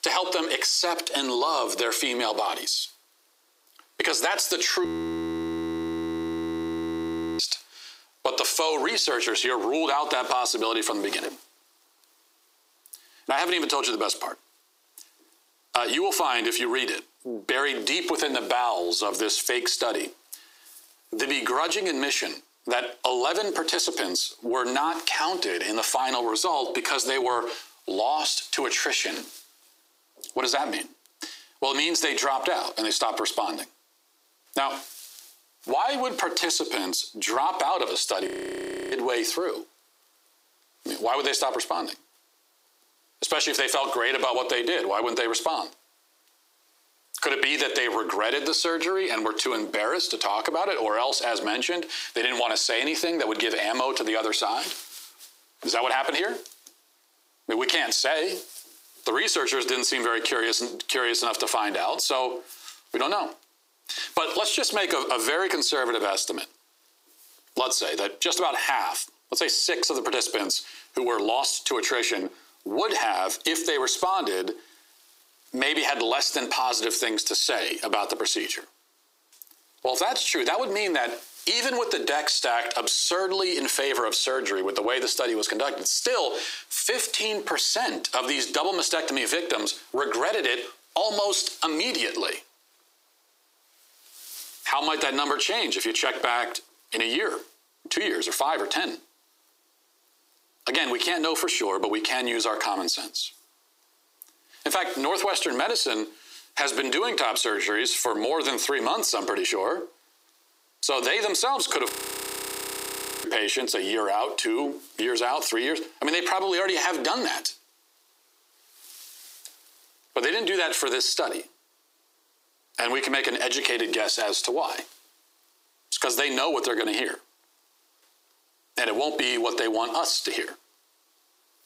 to help them accept and love their female bodies. Because that's the true against. But the faux researchers here ruled out that possibility from the beginning. Now, I haven't even told you the best part. Uh, you will find, if you read it, buried deep within the bowels of this fake study, the begrudging admission that 11 participants were not counted in the final result because they were lost to attrition. What does that mean? Well, it means they dropped out and they stopped responding. Now, why would participants drop out of a study midway through? I mean, why would they stop responding? Especially if they felt great about what they did, why wouldn't they respond? Could it be that they regretted the surgery and were too embarrassed to talk about it, or else, as mentioned, they didn't want to say anything that would give ammo to the other side? Is that what happened here? I mean, we can't say. The researchers didn't seem very curious, curious enough to find out, so we don't know but let's just make a, a very conservative estimate let's say that just about half let's say six of the participants who were lost to attrition would have if they responded maybe had less than positive things to say about the procedure well if that's true that would mean that even with the deck stacked absurdly in favor of surgery with the way the study was conducted still 15% of these double mastectomy victims regretted it almost immediately how might that number change if you check back in a year, two years, or five or 10? Again, we can't know for sure, but we can use our common sense. In fact, Northwestern Medicine has been doing top surgeries for more than three months, I'm pretty sure. So they themselves could have patients a year out, two years out, three years. I mean, they probably already have done that. But they didn't do that for this study. And we can make an educated guess as to why. It's because they know what they're going to hear. And it won't be what they want us to hear.